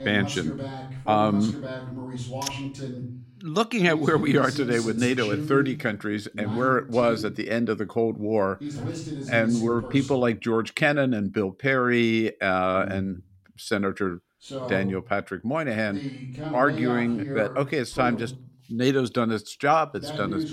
Um, looking at where we are today with NATO at 30 countries and where it was at the end of the Cold War. And were people like George Kennan and Bill Perry uh, and Senator Daniel Patrick Moynihan arguing that, okay, it's time, just NATO's done its job, it's done its